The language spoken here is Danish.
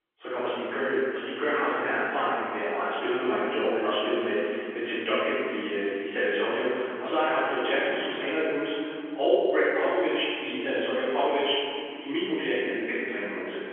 Så kommer Steve Kerr ind, og Steve Kerr har jo den her erfaring med at have spillet med Michael Jordan, han har også spillet med, med Tim Duncan i, øh, i San Antonio, og så har han haft Phil Jackson som træner i Bulls, og Greg Popovich i San Antonio. Popovich, i min vurdering, er den bedste træner nogensinde.